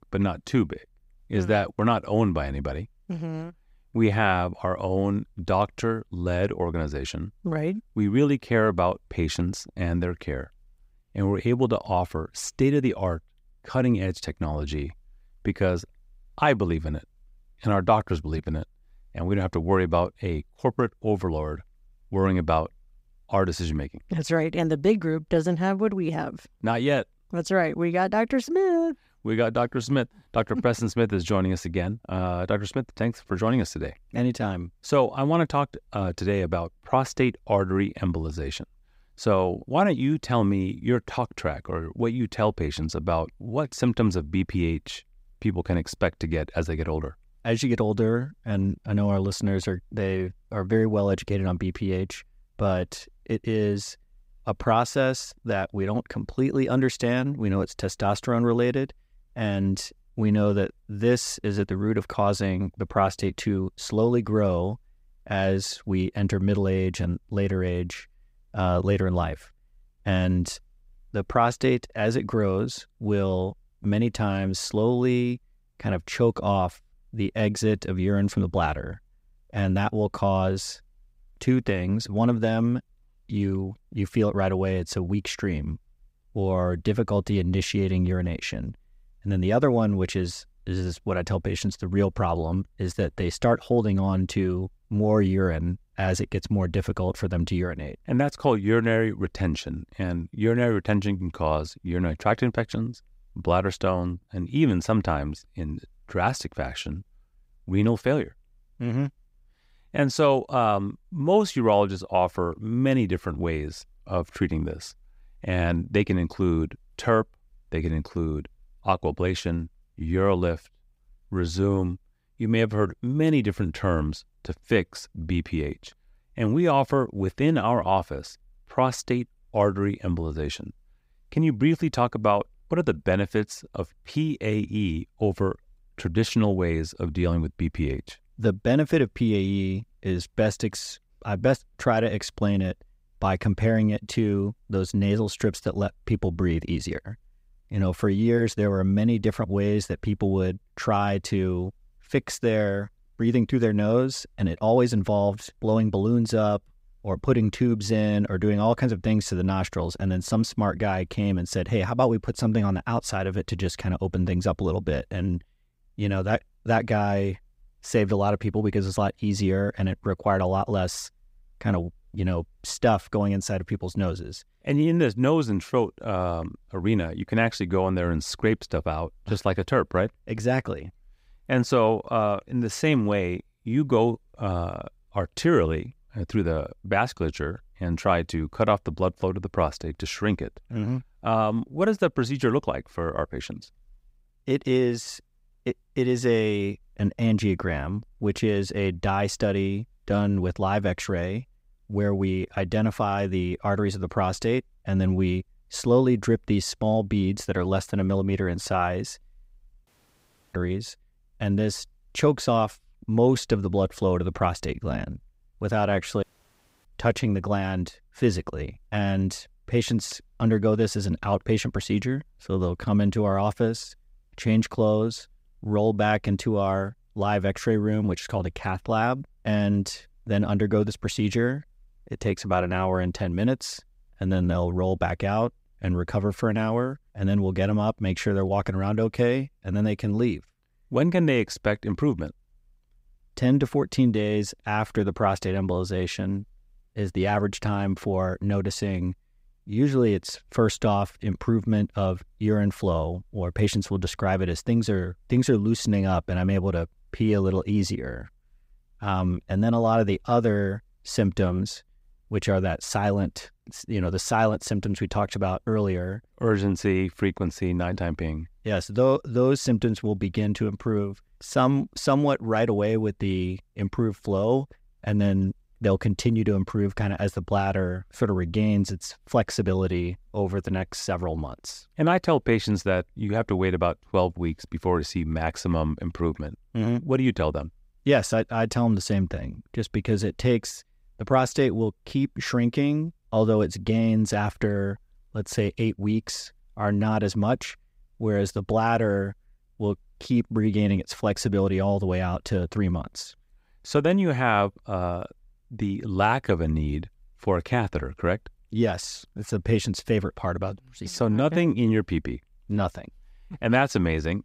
but not too big, is mm-hmm. that we're not owned by anybody. Mm-hmm. We have our own doctor led organization. Right. We really care about patients and their care. And we're able to offer state of the art, cutting edge technology because I believe in it and our doctors believe in it. And we don't have to worry about a corporate overlord worrying about our decision making. That's right. And the big group doesn't have what we have. Not yet that's right we got dr smith we got dr smith dr preston smith is joining us again uh, dr smith thanks for joining us today anytime so i want to talk uh, today about prostate artery embolization so why don't you tell me your talk track or what you tell patients about what symptoms of bph people can expect to get as they get older as you get older and i know our listeners are they are very well educated on bph but it is a process that we don't completely understand. We know it's testosterone related, and we know that this is at the root of causing the prostate to slowly grow as we enter middle age and later age, uh, later in life. And the prostate, as it grows, will many times slowly kind of choke off the exit of urine from the bladder. And that will cause two things. One of them, you you feel it right away, it's a weak stream or difficulty initiating urination. And then the other one, which is is what I tell patients the real problem, is that they start holding on to more urine as it gets more difficult for them to urinate. And that's called urinary retention. And urinary retention can cause urinary tract infections, bladder stone, and even sometimes in drastic fashion, renal failure. Mm-hmm. And so, um, most urologists offer many different ways of treating this. And they can include TERP, they can include aquablation, Urolift, Resume. You may have heard many different terms to fix BPH. And we offer within our office prostate artery embolization. Can you briefly talk about what are the benefits of PAE over traditional ways of dealing with BPH? the benefit of pae is best ex- i best try to explain it by comparing it to those nasal strips that let people breathe easier you know for years there were many different ways that people would try to fix their breathing through their nose and it always involved blowing balloons up or putting tubes in or doing all kinds of things to the nostrils and then some smart guy came and said hey how about we put something on the outside of it to just kind of open things up a little bit and you know that that guy Saved a lot of people because it's a lot easier and it required a lot less, kind of you know stuff going inside of people's noses. And in this nose and throat um, arena, you can actually go in there and scrape stuff out just like a terp, right? Exactly. And so, uh, in the same way, you go uh, arterially through the vasculature and try to cut off the blood flow to the prostate to shrink it. Mm-hmm. Um, what does the procedure look like for our patients? It is. It is a, an angiogram, which is a dye study done with live X-ray, where we identify the arteries of the prostate, and then we slowly drip these small beads that are less than a millimeter in size arteries, and this chokes off most of the blood flow to the prostate gland without actually, touching the gland physically. And patients undergo this as an outpatient procedure. so they'll come into our office, change clothes. Roll back into our live x ray room, which is called a cath lab, and then undergo this procedure. It takes about an hour and 10 minutes, and then they'll roll back out and recover for an hour, and then we'll get them up, make sure they're walking around okay, and then they can leave. When can they expect improvement? 10 to 14 days after the prostate embolization is the average time for noticing. Usually, it's first off improvement of urine flow, or patients will describe it as things are things are loosening up, and I'm able to pee a little easier. Um, and then a lot of the other symptoms, which are that silent, you know, the silent symptoms we talked about earlier—urgency, frequency, nighttime peeing—yes, yeah, so those those symptoms will begin to improve some, somewhat right away with the improved flow, and then. They'll continue to improve kind of as the bladder sort of regains its flexibility over the next several months. And I tell patients that you have to wait about 12 weeks before you we see maximum improvement. Mm-hmm. What do you tell them? Yes, I, I tell them the same thing, just because it takes the prostate will keep shrinking, although its gains after, let's say, eight weeks are not as much, whereas the bladder will keep regaining its flexibility all the way out to three months. So then you have, uh, the lack of a need for a catheter, correct? Yes. It's the patient's favorite part about. So, okay. nothing in your PP. Nothing. and that's amazing.